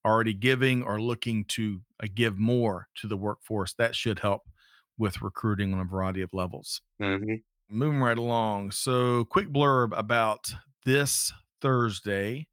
already giving or looking to give more to the workforce. That should help with recruiting on a variety of levels. Mm -hmm. Moving right along. So, quick blurb about this Thursday.